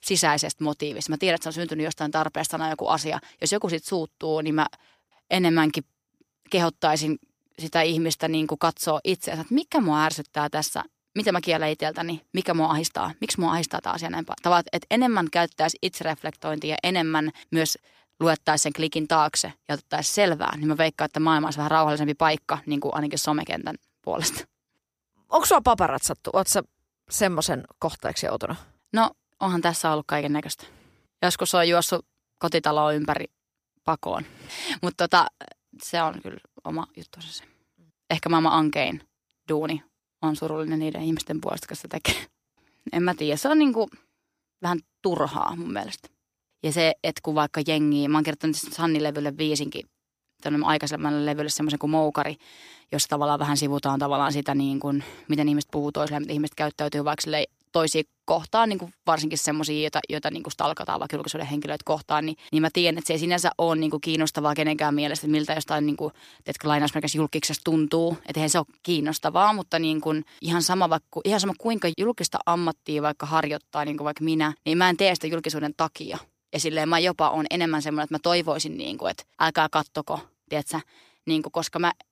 sisäisestä motiivista, mä tiedän, että se on syntynyt jostain tarpeesta tai joku asia. Jos joku siitä suuttuu, niin mä enemmänkin kehottaisin sitä ihmistä niin kuin katsoa itseänsä, että mikä mua ärsyttää tässä? Mitä mä kielen itseltäni? Mikä mua ahistaa? Miksi mua ahistaa tämä asia enempää? Tavallaan, että enemmän käytettäisiin itsereflektointia ja enemmän myös luettaisiin sen klikin taakse ja otettaisiin selvää, niin mä veikkaan, että maailma on se vähän rauhallisempi paikka, niin kuin ainakin somekentän puolesta. Onko sua paparatsattu? Oletko semmoisen kohtaiksi joutunut? No, onhan tässä ollut kaiken näköistä. Joskus on juossut kotitaloa ympäri pakoon. Mutta tota, se on kyllä oma juttu se. Ehkä maailman ankein duuni on surullinen niiden ihmisten puolesta, jotka se tekee. En mä tiedä. Se on niin kuin vähän turhaa mun mielestä. Ja se, että kun vaikka jengi, mä oon kertonut sanni levylle viisinkin, tuonne aikaisemmalle levylle semmoisen kuin Moukari, jossa tavallaan vähän sivutaan tavallaan sitä, niin kuin, miten ihmiset puhuu toisille, miten ihmiset käyttäytyy vaikka toisiin kohtaan, niin kuin varsinkin semmoisia, joita, talkataan niin kuin sitä alkataan, vaikka julkisuuden henkilöitä kohtaan, niin, niin, mä tiedän, että se ei sinänsä ole niin kuin kiinnostavaa kenenkään mielestä, että miltä jostain niin lainausmerkaisessa julkisessa tuntuu, että eihän se ole kiinnostavaa, mutta niin kuin ihan, sama vaikka, ihan sama, kuinka julkista ammattia vaikka harjoittaa, niin kuin vaikka minä, niin mä en tee sitä julkisuuden takia. Ja silleen mä jopa on enemmän semmoinen, että mä toivoisin, niin kuin, että älkää kattoko, tiedätkö, niin kuin, koska mä